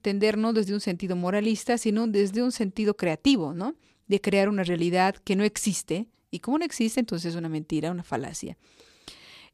no desde un sentido moralista, sino desde un sentido creativo, ¿no? De crear una realidad que no existe. Y como no existe, entonces es una mentira, una falacia.